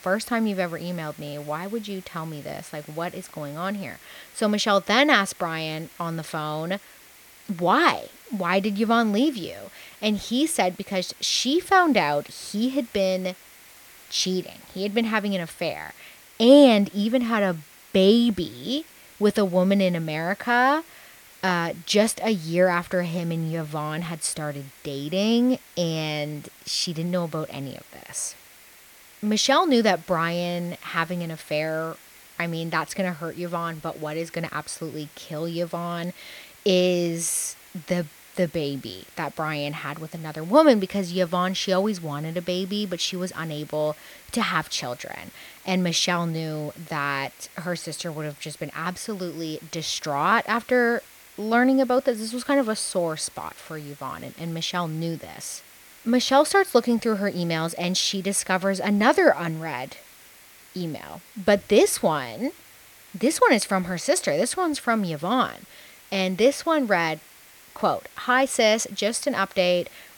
first time you've ever emailed me. Why would you tell me this? Like, what is going on here? So Michelle then asked Brian on the phone, why? Why did Yvonne leave you? And he said, because she found out he had been cheating, he had been having an affair, and even had a baby. With a woman in America uh, just a year after him and Yvonne had started dating, and she didn't know about any of this. Michelle knew that Brian having an affair, I mean, that's gonna hurt Yvonne, but what is gonna absolutely kill Yvonne is the the baby that Brian had with another woman because Yvonne, she always wanted a baby, but she was unable to have children. And Michelle knew that her sister would have just been absolutely distraught after learning about this. This was kind of a sore spot for Yvonne, and, and Michelle knew this. Michelle starts looking through her emails and she discovers another unread email. But this one, this one is from her sister. This one's from Yvonne. And this one read, Quote, Hi sis, just an update.